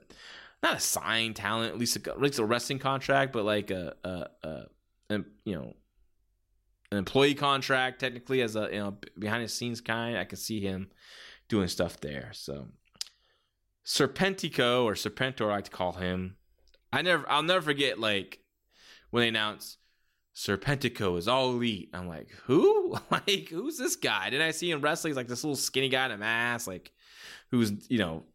Not a signed talent, at least a wrestling contract, but like a, a, a you know an employee contract technically as a you know behind the scenes kind. I could see him doing stuff there. So, Serpentico or Serpentor, I like to call him. I never, I'll never forget like when they announced Serpentico is all elite. I'm like, who? like, who's this guy? Didn't I see him wrestling? He's like this little skinny guy in a mask. Like, who's you know.